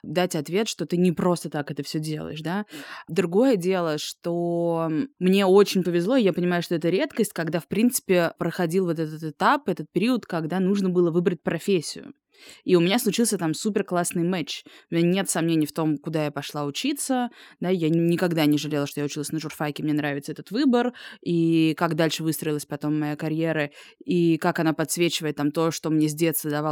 дать ответ, что ты не просто так это все делаешь, да. Другое дело, что мне очень повезло, и я понимаю, что это редкость, когда, в принципе, проходил вот этот этап, этот период, когда нужно было выбрать профессию. И у меня случился там супер классный матч. У меня нет сомнений в том, куда я пошла учиться. Да, я никогда не жалела, что я училась на журфайке, Мне нравится этот выбор. И как дальше выстроилась потом моя карьера, и как она подсвечивает там то, что мне с детства